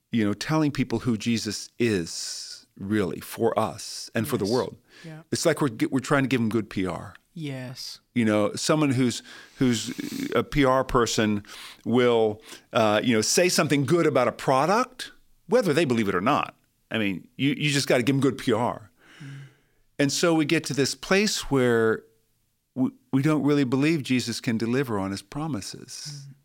you know telling people who jesus is really for us and yes. for the world yeah. it's like we're, we're trying to give them good pr yes you know someone who's who's a pr person will uh, you know say something good about a product whether they believe it or not i mean you, you just got to give them good pr and so we get to this place where we, we don't really believe Jesus can deliver on his promises. Mm.